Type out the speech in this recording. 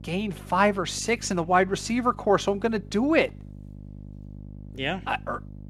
gain five or six in the wide receiver core, so I'm going to do it. Yeah. I, Ir-